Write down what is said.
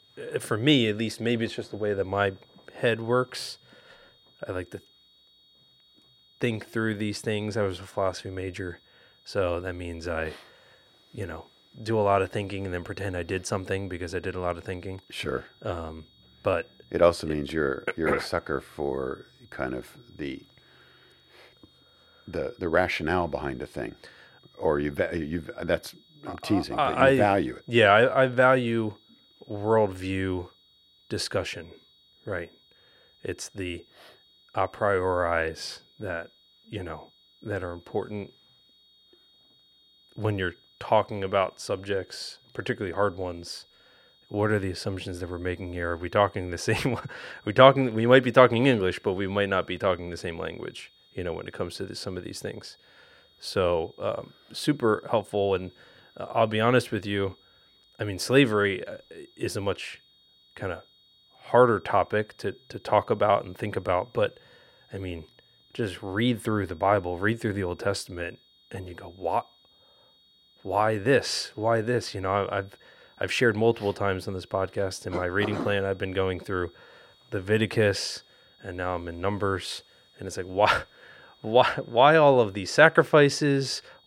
for me, at least. Maybe it's just the way that my head works. I like to think through these things. I was a philosophy major. So that means I you know do a lot of thinking and then pretend I did something because I did a lot of thinking sure um, but it also it, means you're you're a sucker for kind of the the the rationale behind a thing or you you that's i'm teasing uh, I, but you I value it yeah I, I value worldview discussion right It's the I prioritize that you know that are important. When you're talking about subjects, particularly hard ones, what are the assumptions that we're making here? are we talking the same are we talking we might be talking English, but we might not be talking the same language you know when it comes to this, some of these things so um, super helpful and uh, i'll be honest with you I mean slavery is a much kind of harder topic to to talk about and think about, but I mean just read through the Bible, read through the Old Testament, and you go what why this why this you know I've, I've shared multiple times on this podcast in my reading plan i've been going through the Viticus, and now i'm in numbers and it's like why why why all of these sacrifices